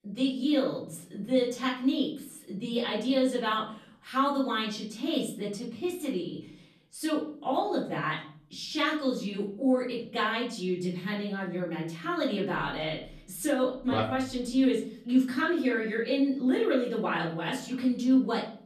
the yields the techniques the ideas about how the wine should taste the typicity so all of that shackles you or it guides you depending on your mentality about it so my right. question to you is you've come here you're in literally the wild west you can do what